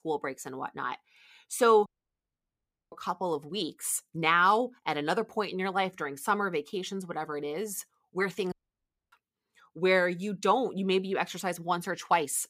breaks and whatnot. So, a couple of weeks now at another point in your life during summer vacations, whatever it is, where things where you don't, you maybe you exercise once or twice